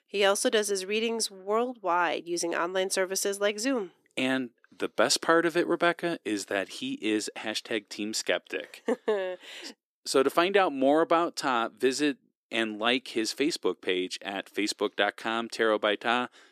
He also does his readings worldwide using online services like Zoom. And the best part of it, Rebecca, is that he is hashtag team skeptic. so to find out more about Ta, visit and like his Facebook page at facebook.com, Tarot by Ta.